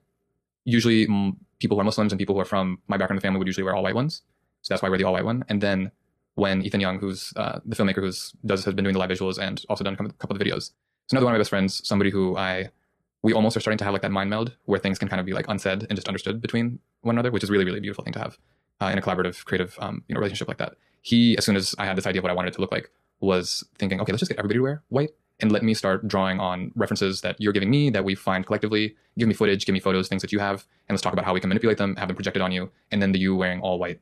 usually m- people who are Muslims and people who are from my background, in the family would usually wear all white ones. So that's why I wear the all white one. And then when Ethan Young, who's, uh, the filmmaker who's, does has been doing the live visuals and also done a couple of the videos. So another one of my best friends, somebody who I, we almost are starting to have like that mind meld where things can kind of be like unsaid and just understood between one another, which is really really a beautiful thing to have uh, in a collaborative, creative, um, you know, relationship like that. He, as soon as I had this idea of what I wanted it to look like, was thinking, okay, let's just get everybody to wear white and let me start drawing on references that you're giving me that we find collectively give me footage give me photos things that you have and let's talk about how we can manipulate them have them projected on you and then the you wearing all white